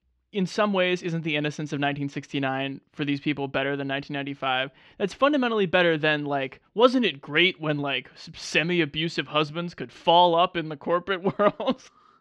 In some ways, isn't the innocence of nineteen sixty nine for these people better than nineteen ninety five? That's fundamentally better than like, wasn't it great when like semi abusive husbands could fall up in the corporate world?